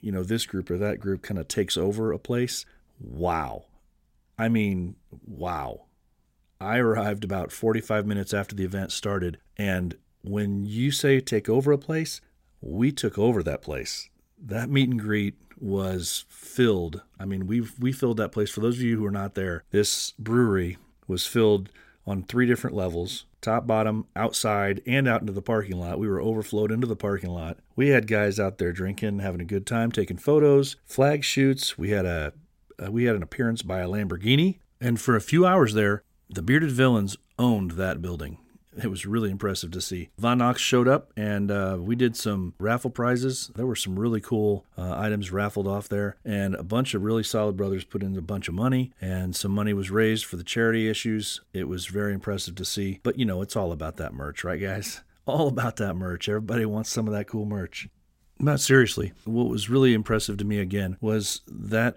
you know, this group or that group kind of takes over a place. Wow, I mean, wow. I arrived about forty-five minutes after the event started, and when you say take over a place, we took over that place. That meet and greet was filled. I mean we've, we filled that place for those of you who are not there. This brewery was filled on three different levels top bottom, outside and out into the parking lot. We were overflowed into the parking lot. We had guys out there drinking, having a good time taking photos, flag shoots. We had a we had an appearance by a Lamborghini and for a few hours there, the bearded villains owned that building. It was really impressive to see. Von Knox showed up and uh, we did some raffle prizes. There were some really cool uh, items raffled off there. And a bunch of really solid brothers put in a bunch of money and some money was raised for the charity issues. It was very impressive to see. But you know, it's all about that merch, right, guys? All about that merch. Everybody wants some of that cool merch. Not seriously. What was really impressive to me again was that